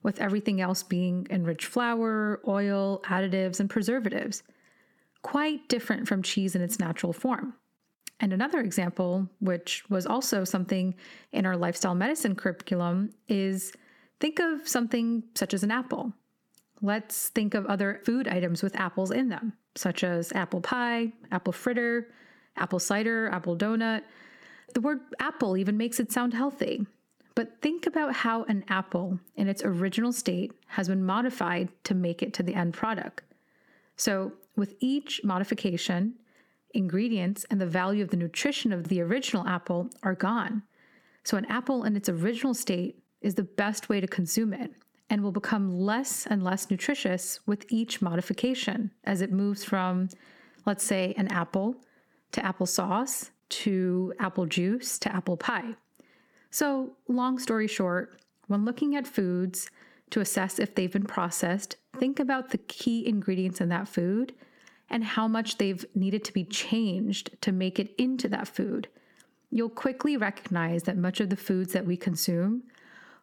with everything else being enriched flour, oil, additives, and preservatives. Quite different from cheese in its natural form. And another example, which was also something in our lifestyle medicine curriculum, is think of something such as an apple. Let's think of other food items with apples in them, such as apple pie, apple fritter, apple cider, apple donut. The word apple even makes it sound healthy. But think about how an apple in its original state has been modified to make it to the end product. So, with each modification, ingredients and the value of the nutrition of the original apple are gone. So, an apple in its original state is the best way to consume it. And will become less and less nutritious with each modification as it moves from, let's say, an apple to applesauce to apple juice to apple pie. So, long story short, when looking at foods to assess if they've been processed, think about the key ingredients in that food and how much they've needed to be changed to make it into that food. You'll quickly recognize that much of the foods that we consume.